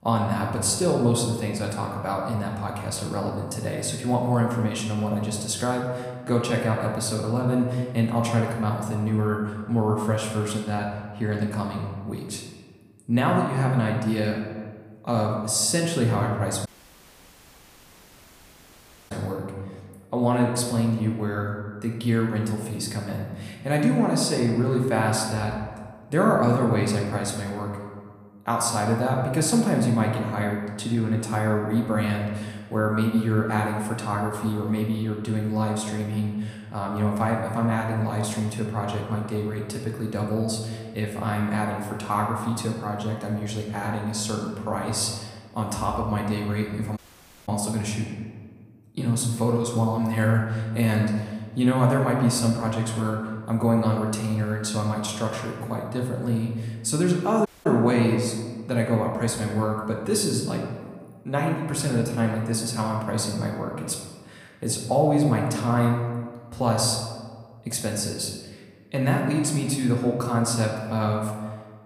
on that. But still, most of the things I talk about in that podcast are relevant today. So if you want more information on what I just described, go check out episode 11 and I'll try to come out with a newer, more refreshed version of that here in the coming weeks. Now that you have an idea of essentially how I price my work, I want to explain to you where the gear rental fees come in. And I do want to say really fast that there are other ways I price my work. Outside of that, because sometimes you might get hired to do an entire rebrand, where maybe you're adding photography, or maybe you're doing live streaming. Um, you know, if I if I'm adding live stream to a project, my day rate typically doubles. If I'm adding photography to a project, I'm usually adding a certain price on top of my day rate. If I'm also going to shoot, you know, some photos while I'm there, and you know, there might be some projects where I'm going on retainer, and so I might structure it quite differently. So there's other ways. That I go about pricing my work, but this is like 90% of the time, like, this is how I'm pricing my work. It's, it's always my time plus expenses. And that leads me to the whole concept of